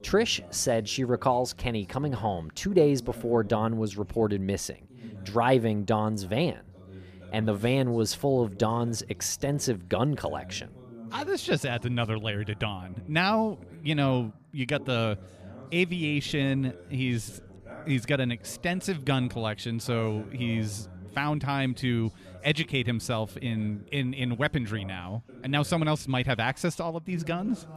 trish said she recalls kenny coming home two days before don was reported missing driving don's van and the van was full of don's extensive gun collection I, this just adds another layer to don now you know you got the aviation he's he's got an extensive gun collection so he's found time to educate himself in, in in weaponry now. And now someone else might have access to all of these guns.